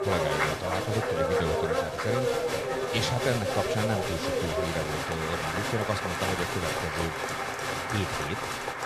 kollégáival találkozott, ugye videó tanulsága szerint. És hát ennek kapcsán nem túl sok jó híre volt Orbán Viktornak. Azt mondta, hogy a következő két hét,